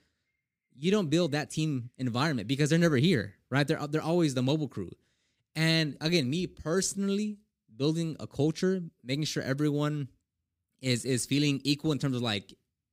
You don't build that team environment because they're never here, right? They're they're always the mobile crew. And again, me personally, building a culture, making sure everyone is is feeling equal in terms of like,